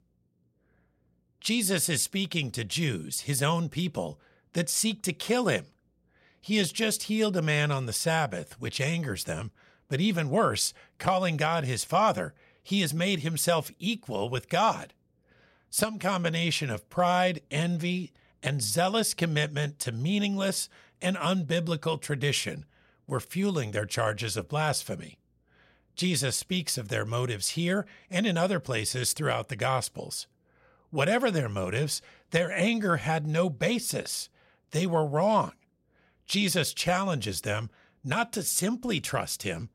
Jesus is speaking to Jews his own people that seek to kill him He has just healed a man on the sabbath which angers them but even worse calling God his father he has made himself equal with God Some combination of pride envy and zealous commitment to meaningless and unbiblical tradition were fueling their charges of blasphemy. Jesus speaks of their motives here and in other places throughout the Gospels. Whatever their motives, their anger had no basis. They were wrong. Jesus challenges them not to simply trust him,